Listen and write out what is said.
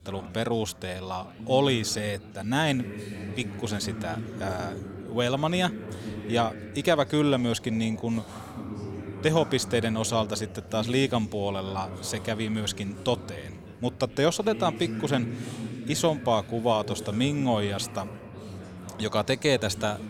perusteella oli se, että näin pikkusen sitä äh, Wellmania. Ja ikävä kyllä myöskin niin kuin tehopisteiden osalta sitten taas liikan puolella se kävi myöskin toteen. Mutta että jos otetaan pikkusen isompaa kuvaa tuosta Mingoijasta, joka tekee tästä